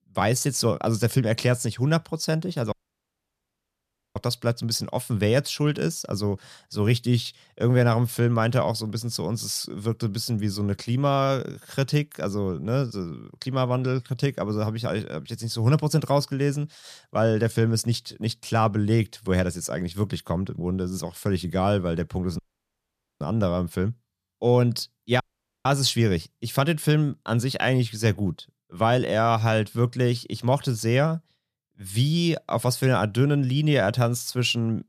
Weiß jetzt so, also der Film erklärt es nicht hundertprozentig, also auch das bleibt so ein bisschen offen, wer jetzt schuld ist. Also so richtig, irgendwer nach dem Film meinte auch so ein bisschen zu uns, es wirkte ein bisschen wie so eine Klimakritik, also ne, so Klimawandelkritik, aber so habe ich, hab ich jetzt nicht so hundertprozentig rausgelesen, weil der Film ist nicht, nicht klar belegt, woher das jetzt eigentlich wirklich kommt. Im Grunde ist es auch völlig egal, weil der Punkt ist ein anderer im Film. Und ja, es ist schwierig. Ich fand den Film an sich eigentlich sehr gut, weil er halt wirklich, ich mochte sehr, wie auf was für eine Art dünnen Linie er tanzt zwischen